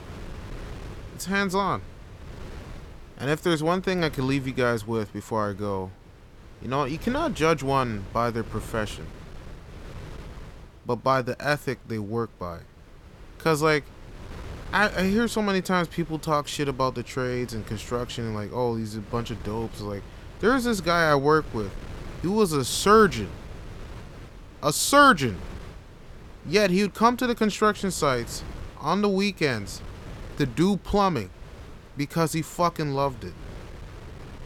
it's hands-on and if there's one thing i can leave you guys with before i go you know you cannot judge one by their profession but by the ethic they work by Cause like I, I hear so many times people talk shit about the trades and construction and like oh these a bunch of dopes. Like there's this guy I work with. He was a surgeon. A surgeon. Yet he would come to the construction sites on the weekends to do plumbing because he fucking loved it.